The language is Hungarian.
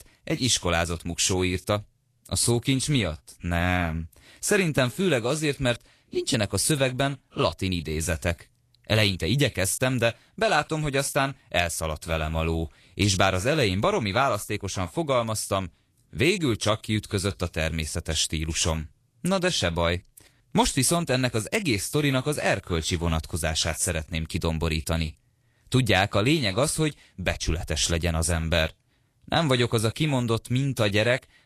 egy iskolázott mugsó írta. A szókincs miatt? Nem. Szerintem főleg azért, mert nincsenek a szövegben latin idézetek. Eleinte igyekeztem, de belátom, hogy aztán elszaladt velem a ló. És bár az elején baromi választékosan fogalmaztam, Végül csak kiütközött a természetes stílusom. Na de se baj. Most viszont ennek az egész sztorinak az erkölcsi vonatkozását szeretném kidomborítani. Tudják, a lényeg az, hogy becsületes legyen az ember. Nem vagyok az a kimondott mint a gyerek,